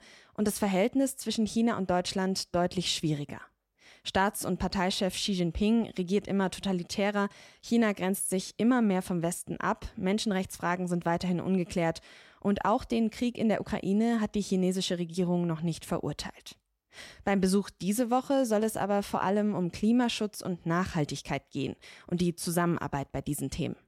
und das Verhältnis zwischen China und Deutschland deutlich schwieriger. Staats- und Parteichef Xi Jinping regiert immer totalitärer, China grenzt sich immer mehr vom Westen ab, Menschenrechtsfragen sind weiterhin ungeklärt und auch den Krieg in der Ukraine hat die chinesische Regierung noch nicht verurteilt. Beim Besuch diese Woche soll es aber vor allem um Klimaschutz und Nachhaltigkeit gehen und die Zusammenarbeit bei diesen Themen.